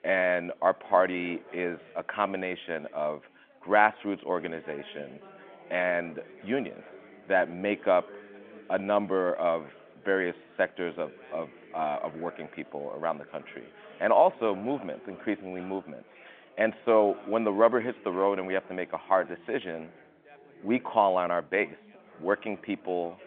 And our party is a combination of grassroots organizations and unions that make up a number of various sectors of, of, uh, of working people around the country. And also movements, increasingly movements. And so when the rubber hits the road and we have to make a hard decision, we call on our base, working people,